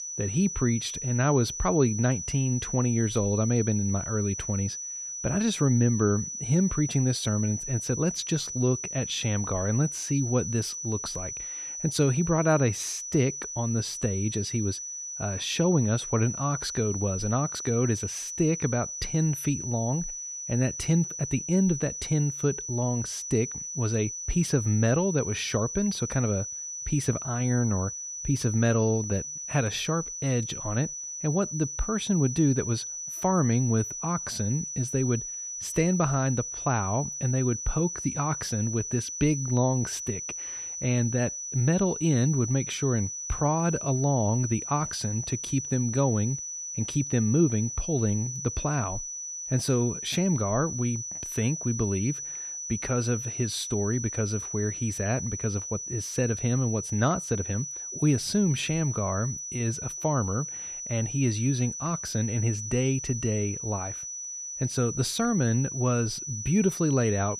that he preached, and I was probably 19, 20 years old. I may have been in my early 20s, but I just remember him preaching this sermon and said, Let's just look at Shamgar and let's see what this looks like. And so he brought out a stick on the stage as he was. Uh, showing us what an ox goad was an ox goad is a stick about ten feet long and that ten at the end of that ten foot long stick was a piece of metal that was sharpened so kind of a piece of iron or piece of metal that had a sharp edge on it and what the person would do that was farming with oxen is they would Stand behind the plow and they would poke the oxen with this big long stick. And that metal end would make sure and prod along the oxen to keep them going and keep them moving, pulling the plow. And so, Shamgar, we think, we believe, because of his story, because of where he's at, and because of what is said of him and what's not said of him, we assume Shamgar is a farmer and he is using oxen in his day to day life. And so the sermon was beautifully laid out.